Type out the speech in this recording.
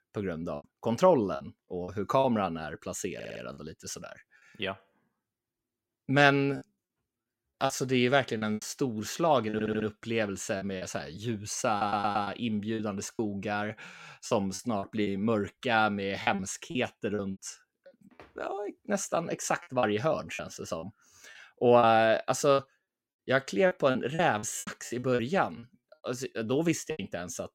på grund av kontrollen och hur kameran är placerad och lite sådär. Ja. Men alltså det är ju verkligen en storslagen upplevelse med så här ljusa inbjudande skogar som snart blir mörka med hemskheter runt Ja, nästan exakt varje hörn känns det som. och äh, alltså, Jag klev på en rävsax i början. Alltså, då visste jag inte ens